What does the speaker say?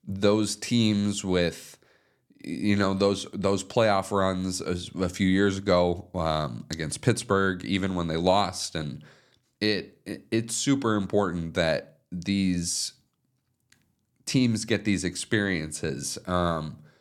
those teams with you know those those playoff runs a, a few years ago um, against Pittsburgh, even when they lost, and it, it it's super important that these teams get these experiences. Um,